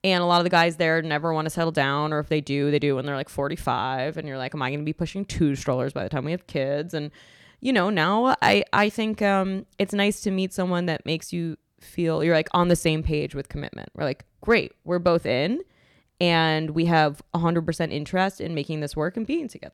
And a lot of the guys there never want to settle down or if they do, they do when they're like 45 and you're like am I going to be pushing two strollers by the time we have kids? And you know, now yeah. I I think um it's nice to meet someone that makes you feel you're like on the same page with commitment. We're like great, we're both in. And we have 100% interest in making this work and being